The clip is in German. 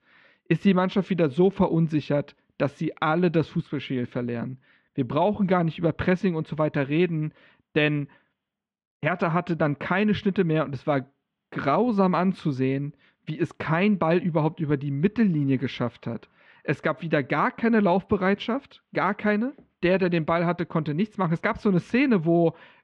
ist die Mannschaft wieder so verunsichert, dass sie alle das Fußballspiel verlieren. Wir brauchen gar nicht über Pressing und so weiter reden, denn Hertha hatte dann keine Schnitte mehr und es war grausam anzusehen, wie es kein Ball überhaupt über die Mittellinie geschafft hat. Es gab wieder gar keine Laufbereitschaft, gar keine. Der der den Ball hatte, konnte nichts machen. Es gab so eine Szene, wo